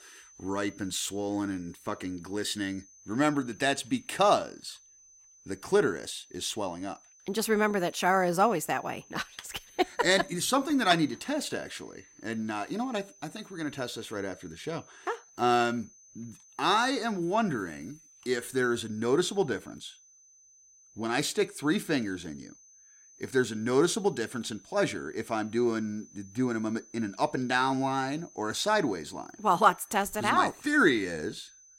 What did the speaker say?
ripe and swollen and fucking glistening, remember that that's because the clitoris is swelling up. And just remember that Shara is always that way. No, I'm just kidding. And it's something that I need to test actually, and uh, you know what? I, th- I think we're going to test this right after the show. Huh. Um, I am wondering if there is a noticeable difference when I stick three fingers in you. If there's a noticeable difference in pleasure if I'm doing doing them in an up and down line or a sideways line. Well, let's test it out. My theory is